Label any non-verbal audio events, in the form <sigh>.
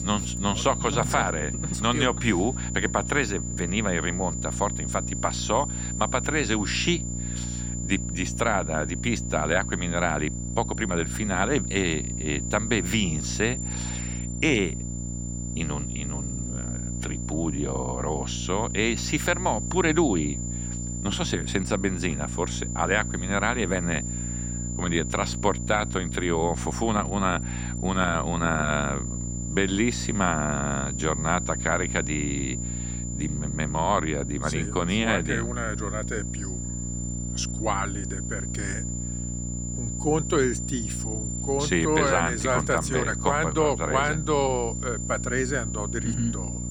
Non, non so <ride> non cosa fare, non, so non ne ho più. Perché Patrese veniva in rimonta forte, infatti passò. Ma Patrese uscì di, di strada, di pista alle Acque Minerali poco prima del finale, e, e vinse, e in un, in un uh, tripudio rosso, e si fermò, pure lui, non so se senza benzina, forse, alle acque minerali, e venne, come dire, trasportato in trionfo. Fu una, una, una, una bellissima giornata carica di, di memoria, di malinconia. Sì, anche di... una giornata più squallide, perché... Un conto è il tifo, un conto sì, pesanti, è l'esaltazione. Con quando, con quando Patrese andò dritto,